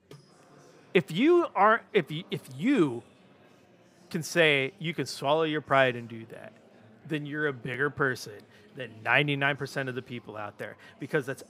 If you aren't, if you, if you can say you can swallow your pride and do that, then you're a bigger person than 99% of the people out there, because that's